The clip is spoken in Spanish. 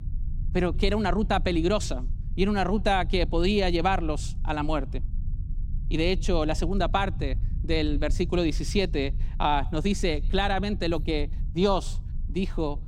pero que era una ruta peligrosa y era una ruta que podía llevarlos a la muerte. Y de hecho, la segunda parte del versículo 17 uh, nos dice claramente lo que Dios dijo,